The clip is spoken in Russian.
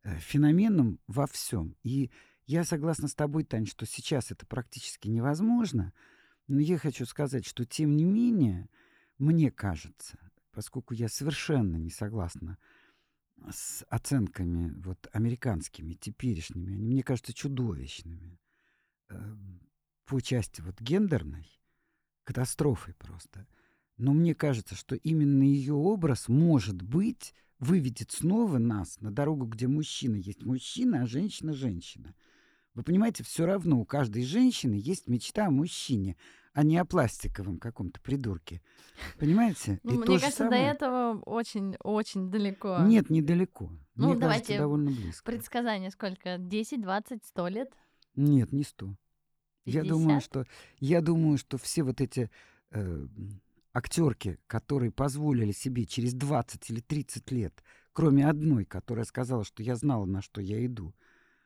феноменом во всем. И я согласна с тобой, Тань, что сейчас это практически невозможно, но я хочу сказать, что тем не менее, мне кажется, поскольку я совершенно не согласна с оценками вот американскими, теперешними, они, мне кажется, чудовищными, по части вот гендерной, катастрофой просто, но мне кажется, что именно ее образ может быть выведет снова нас на дорогу, где мужчина есть мужчина, а женщина женщина. Вы понимаете, все равно у каждой женщины есть мечта о мужчине, а не о пластиковом каком-то придурке. Понимаете? Ну, И мне то кажется, же самое. до этого очень-очень далеко. Нет, недалеко. Ну мне давайте... Кажется, довольно близко. Предсказание сколько? 10, 20, 100 лет? Нет, не 100. Я думаю, что, я думаю, что все вот эти э, актерки, которые позволили себе через 20 или 30 лет, кроме одной, которая сказала, что я знала, на что я иду,